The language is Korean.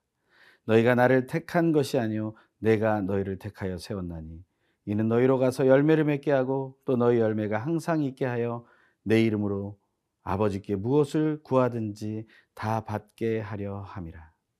너희가 나를 택한 것이 아니오 내가 너희를 택하여 세웠나니 이는 너희로 가서 열매를 맺게 하고 또 너희 열매가 항상 있게 하여 내 이름으로 아버지께 무엇을 구하든지 다 받게 하려 함이라.